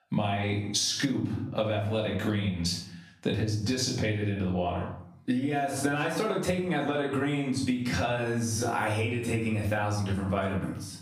my scoop of athletic greens that has dissipated into the water. Yes. Then I started taking athletic greens because I hated taking a thousand different vitamins